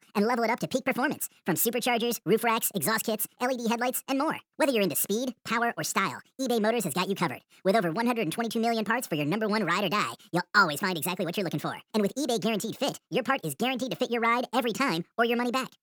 and level it up to peak performance from superchargers, roof racks, exhaust kits, LED headlights, and more. Whether you're into speed, power, or style, eBay Motors has got you covered. With over 122 million parts for your number one ride or die, you'll always find exactly what you're looking for. And with eBay Guaranteed Fit, your part is guaranteed to fit your ride every time or your money back.